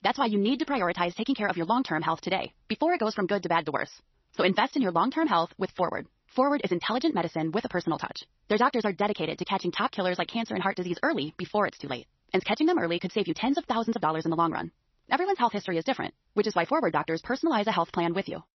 That's why you need to prioritize taking care of your long term health today, before it goes from good to bad to worse. So invest in your long term health with Forward. Forward is intelligent medicine with a personal touch. Their doctors are dedicated to catching top killers like cancer and heart disease early before it's too late. And catching them early could save you tens of thousands of dollars in the long run. Everyone's health history is different, which is why Forward Doctors personalize a health plan with you,